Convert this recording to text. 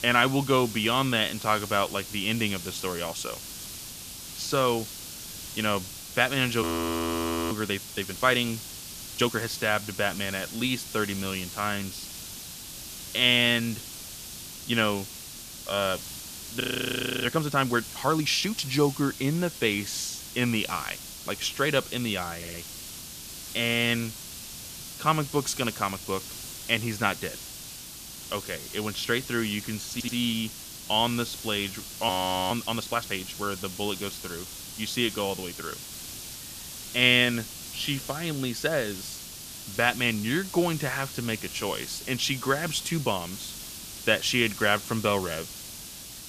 And I will go beyond that and talk about like the ending of the story also. So, you know, Batman and Joker, they've they've been fighting. Joker has stabbed Batman at least 30 million times. And, you know, uh, there comes a time where Harley shoots Joker in the face in the eye. Like straight up in the eye. And comic book's gonna comic book. And he's not dead. Okay, it went straight through. You can see on the splage on on the splash page where the bullet goes through. You see it go all the way through. And she finally says, Batman, you're going to have to make a choice. And she grabs two bombs that she had grabbed from Bell Rev.